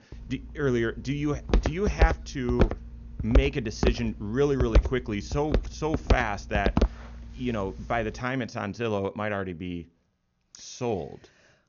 earlier do you do you have to make a decision really really quickly so so fast that you know by the time it's on Zillow it might already be sold.